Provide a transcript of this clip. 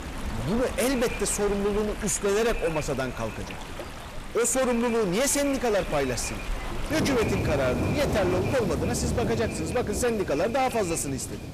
bunu elbette sorumluluğunu üstlenerek o masadan kalkacak. O sorumluluğu niye sendikalar paylaşsın ki? Hükümetin kararıdır. Yeterli olup olmadığına siz bakacaksınız. Bakın sendikalar daha fazlasını istedi.